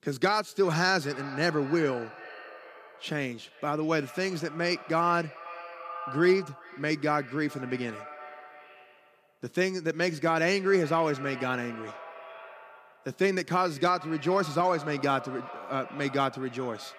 God still hasn't and never will change. By the way, the things that make God grieved made God grieve in the beginning. The thing that makes God angry has always made God angry. The thing that causes God to rejoice has always made God, to re- uh, made God to rejoice.